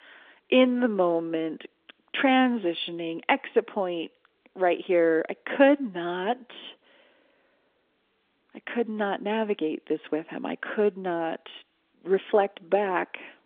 in the moment transitioning exit point right here i could not i could not navigate this with him i could not reflect back